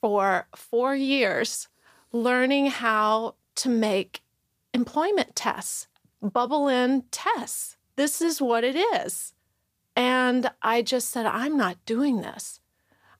four years learning how to make employment tests bubble in tests this is what it is. And I just said, I'm not doing this.